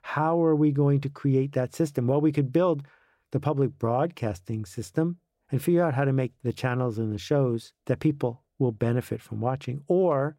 How are we going to create that system? Well, we could build the public broadcasting system and figure out how to make the channels and the shows that people will benefit from watching, or